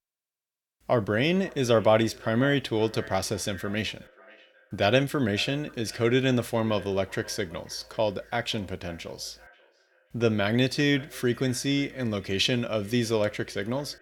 Our brain is our body's primary tool to process information. That information is coded in the form of electric signals called action potentials. The magnitude, frequency, and location of these electric signals